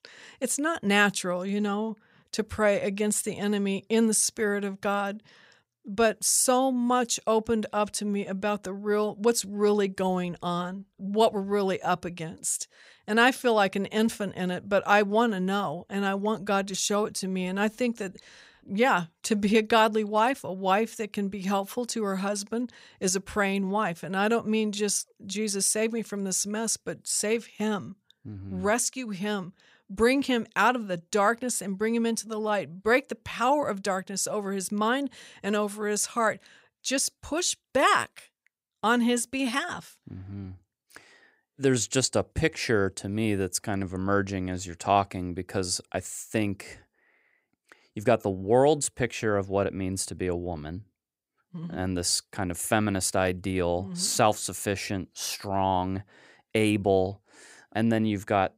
it's not natural you know to pray against the enemy in the spirit of god but so much opened up to me about the real what's really going on what we're really up against and i feel like an infant in it but i want to know and i want god to show it to me and i think that yeah, to be a godly wife, a wife that can be helpful to her husband is a praying wife. And I don't mean just, Jesus, save me from this mess, but save him. Mm-hmm. Rescue him. Bring him out of the darkness and bring him into the light. Break the power of darkness over his mind and over his heart. Just push back on his behalf. Mm-hmm. There's just a picture to me that's kind of emerging as you're talking because I think you've got the world's picture of what it means to be a woman mm-hmm. and this kind of feminist ideal mm-hmm. self-sufficient strong able and then you've got